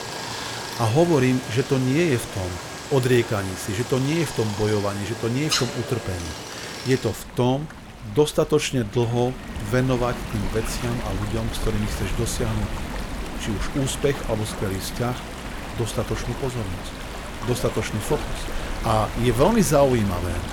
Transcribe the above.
A hovorím, že to nie je v tom odriekaní si, že to nie je v tom bojovaní, že to nie je v tom utrpení. Je to v tom, Dostatočne dlho venovať tým veciam a ľuďom, s ktorými chceš dosiahnuť či už úspech alebo skvelý vzťah, dostatočnú pozornosť, dostatočný fokus. A je veľmi zaujímavé,